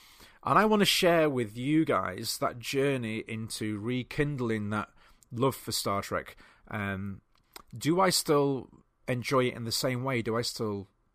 and I want to share with you guys that journey into rekindling that love for Star Trek. Um, do I still enjoy it in the same way? Do I still